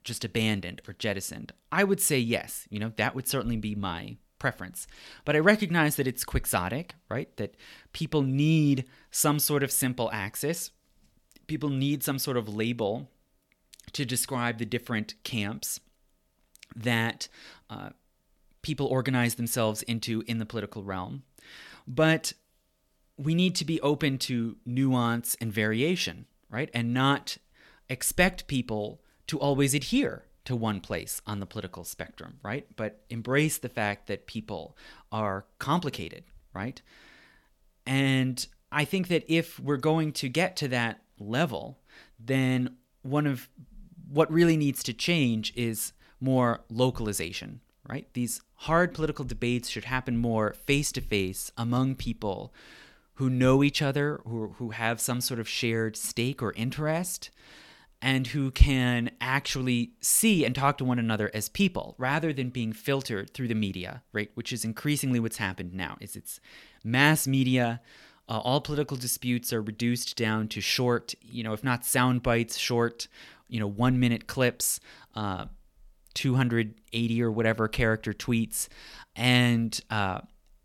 just abandoned or jettisoned? I would say yes, you know, that would certainly be my preference. But I recognize that it's quixotic, right? That people need some sort of simple axis. People need some sort of label to describe the different camps that uh, people organize themselves into in the political realm. But we need to be open to nuance and variation, right? And not expect people. To always adhere to one place on the political spectrum, right? But embrace the fact that people are complicated, right? And I think that if we're going to get to that level, then one of what really needs to change is more localization, right? These hard political debates should happen more face to face among people who know each other, who, who have some sort of shared stake or interest. And who can actually see and talk to one another as people, rather than being filtered through the media, right? Which is increasingly what's happened now is it's mass media, uh, all political disputes are reduced down to short, you know, if not sound bites, short, you know, one minute clips, uh, 280 or whatever character tweets. And uh,